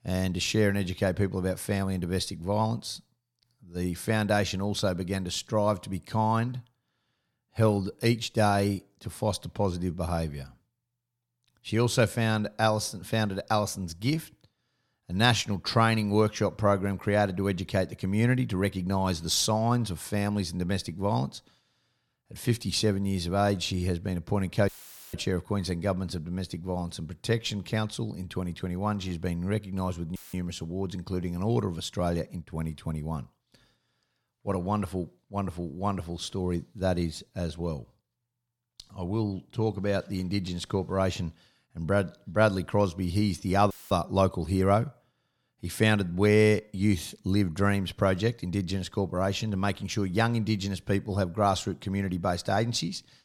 and to share and educate people about family and domestic violence. The foundation also began to strive to be kind, held each day to foster positive behavior. She also found Allison founded Allison's Gift a national training workshop program created to educate the community to recognize the signs of families and domestic violence. at 57 years of age, she has been appointed co-chair of queensland governments of domestic violence and protection council in 2021. she has been recognized with numerous awards, including an order of australia in 2021. what a wonderful, wonderful, wonderful story that is as well. i will talk about the indigenous corporation and bradley crosby. he's the other local hero. He founded Where Youth Live Dreams Project, Indigenous Corporation, to making sure young Indigenous people have grassroots community based agencies